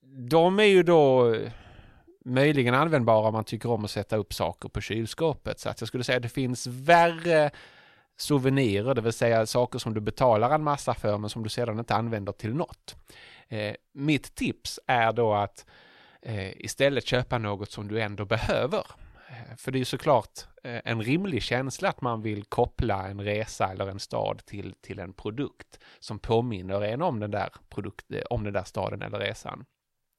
De är ju då möjligen användbara om man tycker om att sätta upp saker på kylskåpet så att jag skulle säga att det finns värre souvenirer, det vill säga saker som du betalar en massa för men som du sedan inte använder till något. Eh, mitt tips är då att eh, istället köpa något som du ändå behöver. Eh, för det är ju såklart eh, en rimlig känsla att man vill koppla en resa eller en stad till, till en produkt som påminner en om den, där produkten, om den där staden eller resan.